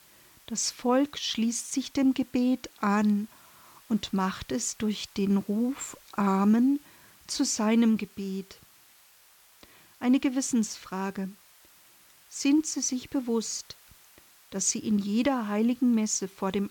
Das Volk schließt sich dem Gebet an und macht es durch den Ruf Amen zu seinem Gebet. Eine Gewissensfrage. Sind Sie sich bewusst, dass Sie in jeder heiligen Messe vor dem